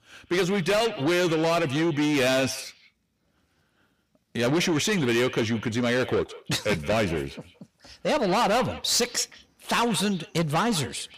because we've dealt with a lot of UBS. Yeah, I wish you were seeing the video because you could see my air quotes advisors. They have a lot of them 6,000 advisors.